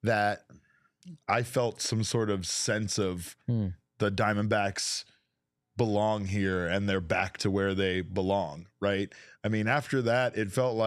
that i felt some sort of sense of hmm. the diamondbacks belong here and they're back to where they belong right i mean after that it felt